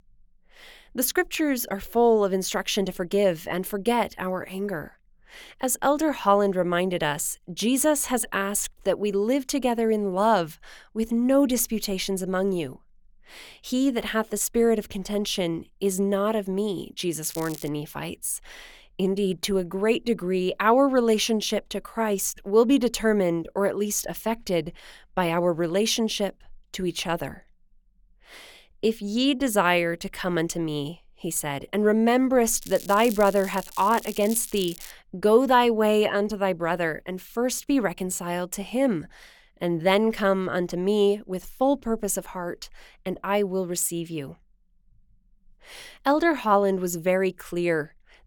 The scriptures are full of instruction to forgive and forget our anger. As Elder Holland reminded us, Jesus has asked that we live together in love, with no disputations among you. He that hath the spirit of contention is not of me, Jesus warned the Nephites. Indeed, to a great degree, our relationship to Christ will be determined, or at least affected, by our relationship to each other. If ye desire to come unto me, he said, and rememberest that thy brother hath aught against thee, go thy way unto thy brother, and first be reconciled to him. And then come unto me with full purpose of heart, and I will receive you. Elder Holland was very clear